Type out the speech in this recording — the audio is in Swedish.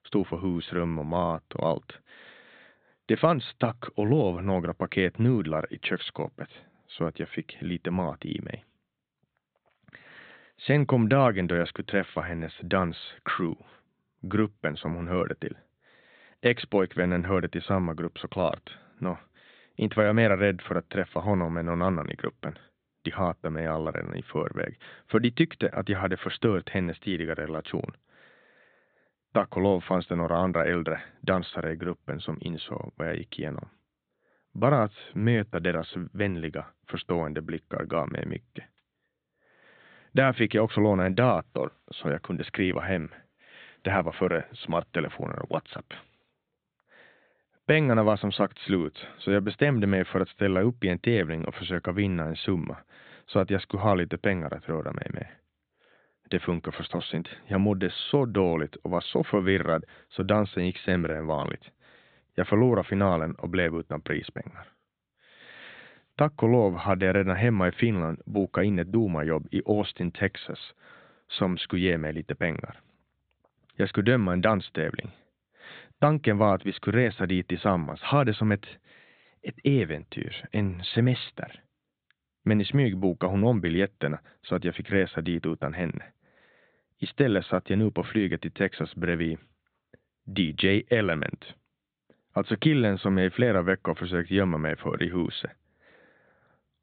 Stod för husrum och mat och allt. Det fanns tack och lov några paket nudlar i köksskåpet, så att jag fick lite mat i mig. Sen kom dagen då jag skulle träffa hennes danscrew, gruppen som hon hörde till. ex hörde till samma grupp såklart. No. Inte var jag mera rädd för att träffa honom än någon annan i gruppen. De hatade mig alla redan i förväg, för de tyckte att jag hade förstört hennes tidiga relation. Tack och lov fanns det några andra äldre dansare i gruppen som insåg vad jag gick igenom. Bara att möta deras vänliga, förstående blickar gav mig mycket. Där fick jag också låna en dator, så jag kunde skriva hem. Det här var före smarttelefoner och Whatsapp. Pengarna var som sagt slut, så jag bestämde mig för att ställa upp i en tävling och försöka vinna en summa, så att jag skulle ha lite pengar att röra mig med. Det funkade förstås inte. Jag mådde så dåligt och var så förvirrad, så dansen gick sämre än vanligt. Jag förlorade finalen och blev utan prispengar. Tack och lov hade jag redan hemma i Finland boka in ett domarjobb i Austin, Texas, som skulle ge mig lite pengar. Jag skulle döma en dansstävling. Tanken var att vi skulle resa dit tillsammans, ha det som ett, ett äventyr, en semester. Men i smyg bokade hon om biljetterna så att jag fick resa dit utan henne. Istället satt jag nu på flyget till Texas bredvid DJ Element. Alltså killen som jag i flera veckor försökt gömma mig för i huset.